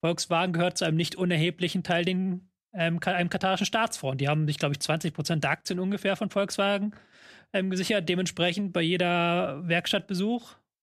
Volkswagen gehört zu einem nicht unerheblichen Teil den, ähm, ka- einem katarischen Staatsfonds. Die haben, sich, glaube, ich 20 Prozent der Aktien ungefähr von Volkswagen ähm, gesichert. Dementsprechend bei jeder Werkstattbesuch